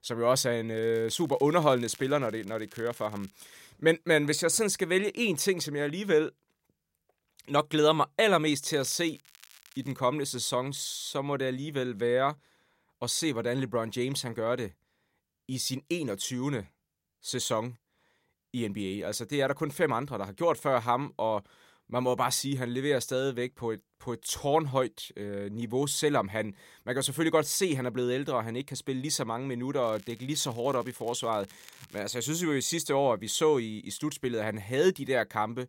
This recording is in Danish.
som jo også er en uh, super underholdende spiller, når det, når det kører for ham. Men, men hvis jeg sådan skal vælge en ting, som jeg alligevel nok glæder mig allermest til at se i den kommende sæson, så må det alligevel være at se, hvordan LeBron James han gør det i sin 21. sæson i NBA. Altså det er der kun fem andre, der har gjort før ham, og man må bare sige, at han leverer stadigvæk på et, på et tårnhøjt øh, niveau, selvom han man kan jo selvfølgelig godt se, at han er blevet ældre, og han ikke kan spille lige så mange minutter og dække lige så hårdt op i forsvaret. Men altså jeg synes jo i sidste år, at vi så i, i slutspillet, at han havde de der kampe,